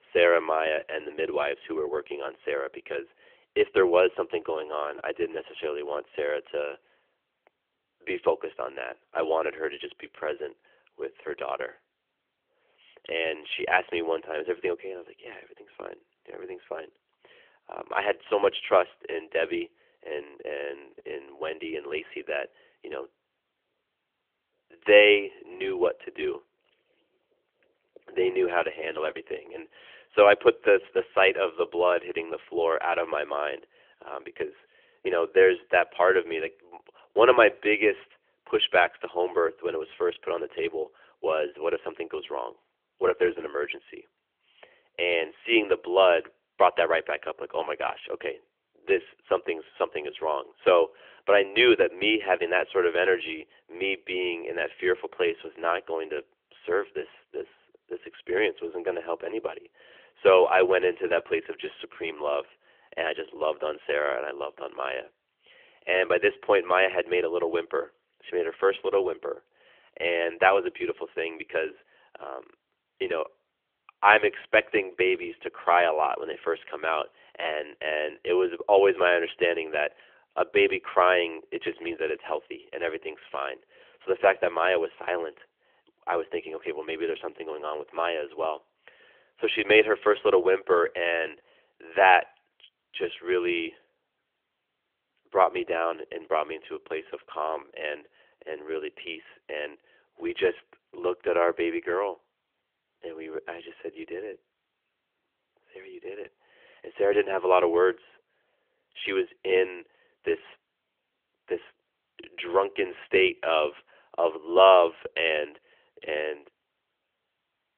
Sarah, Maya, and the midwives who were working on Sarah because if there was something going on, I didn't necessarily want Sarah to be focused on that. I wanted her to just be present with her daughter. And she asked me one time, Is everything okay? And I was like, Yeah, everything's fine. Yeah, everything's fine. Um, I had so much trust in Debbie and, and and Wendy and Lacey that you know they knew what to do. They knew how to handle everything, and so I put the the sight of the blood hitting the floor out of my mind, um, because you know there's that part of me. Like one of my biggest pushbacks to home birth when it was first put on the table was, what if something goes wrong? What if there's an emergency? And seeing the blood. Brought that right back up, like, oh my gosh, okay, this something something is wrong. So, but I knew that me having that sort of energy, me being in that fearful place, was not going to serve this this this experience. Wasn't going to help anybody. So I went into that place of just supreme love, and I just loved on Sarah and I loved on Maya. And by this point, Maya had made a little whimper. She made her first little whimper, and that was a beautiful thing because, um, you know. I'm expecting babies to cry a lot when they first come out and and it was always my understanding that a baby crying it just means that it's healthy and everything's fine. So the fact that Maya was silent I was thinking okay well maybe there's something going on with Maya as well. So she made her first little whimper and that just really brought me down and brought me into a place of calm and and really peace and we just looked at our baby girl and we were, i just said you did it sarah you did it and sarah didn't have a lot of words she was in this this drunken state of of love and and